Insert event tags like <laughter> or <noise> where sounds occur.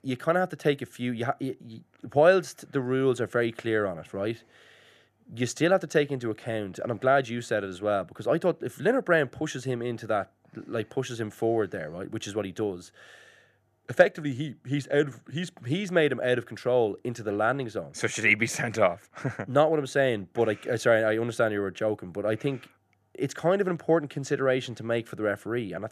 you kind of have to take a few. You ha- you, you, whilst the rules are very clear on it, right? you still have to take into account and i'm glad you said it as well because i thought if leonard Brown pushes him into that like pushes him forward there right which is what he does effectively he he's, out of, he's, he's made him out of control into the landing zone so should he be sent off <laughs> not what i'm saying but i sorry i understand you were joking but i think it's kind of an important consideration to make for the referee and